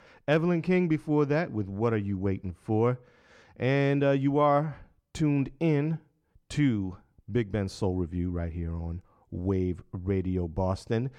Evelyn King before that with What Are You Waiting For? And uh, you are tuned in to Big Ben's Soul Review right here on. Wave Radio Boston.